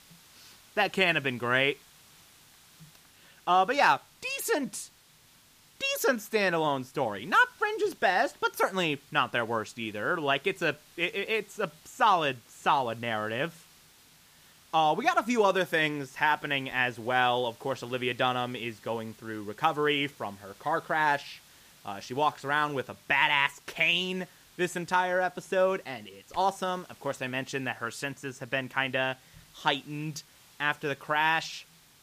that can't have been great. Uh but yeah, decent, decent standalone story. Not fringe's best, but certainly not their worst either. Like it's a it, it's a solid, solid narrative. Uh we got a few other things happening as well. Of course, Olivia Dunham is going through recovery from her car crash. Uh she walks around with a badass cane. This entire episode, and it's awesome. Of course, I mentioned that her senses have been kind of heightened after the crash